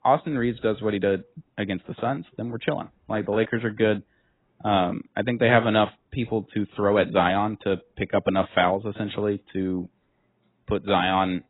Austin Reeves does what he did against the Suns then we're chilling like the Lakers are good um, I think they have enough people to throw at Zion to pick up enough fouls essentially to put Zion